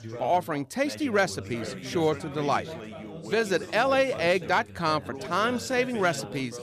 by offering tasty recipes sure to delight. Visit laegg.com for time saving recipes,